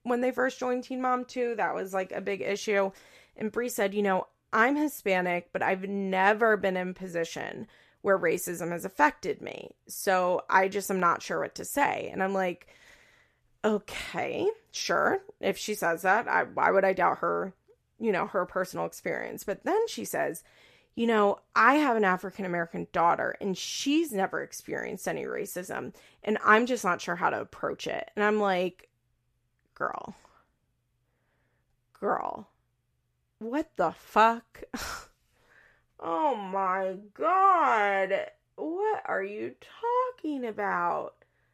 when they first joined Teen Mom 2. That was like a big issue. And Bree said, you know, I'm Hispanic, but I've never been in a position where racism has affected me. So I just am not sure what to say. And I'm like Okay, sure. If she says that, I why would I doubt her, you know, her personal experience. But then she says, "You know, I have an African American daughter and she's never experienced any racism and I'm just not sure how to approach it." And I'm like, "Girl. Girl. What the fuck? oh my god. What are you talking about?"